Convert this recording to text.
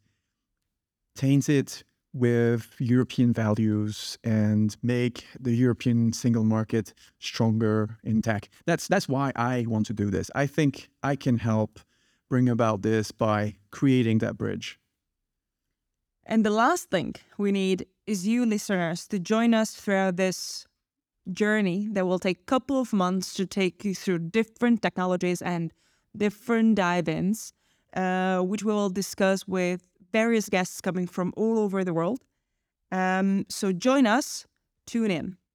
taint it. With European values and make the European single market stronger in tech. That's that's why I want to do this. I think I can help bring about this by creating that bridge. And the last thing we need is you listeners to join us throughout this journey that will take a couple of months to take you through different technologies and different dive-ins, uh, which we'll discuss with various guests coming from all over the world. Um, so join us, tune in.